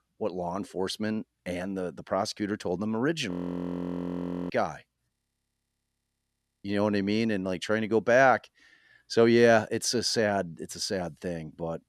what law enforcement and the the prosecutor told them originally. right guy. You know what I mean? And like trying to go back. So yeah, it's a sad. It's a sad thing. But